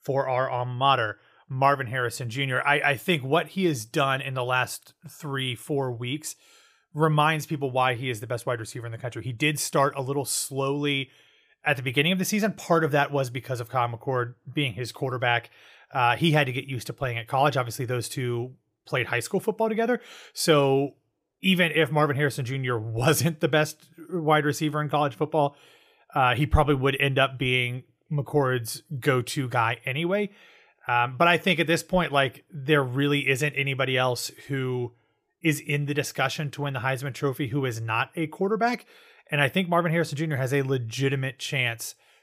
for our alma mater, Marvin Harrison Jr. I, I think what he has done in the last three, four weeks reminds people why he is the best wide receiver in the country. He did start a little slowly at the beginning of the season. Part of that was because of Kyle McCord being his quarterback. Uh, he had to get used to playing at college. Obviously those two played high school football together. So even if Marvin Harrison Jr. wasn't the best wide receiver in college football, uh, he probably would end up being McCord's go-to guy anyway. Um, but I think at this point, like there really isn't anybody else who is in the discussion to win the Heisman Trophy, who is not a quarterback. And I think Marvin Harrison Jr. has a legitimate chance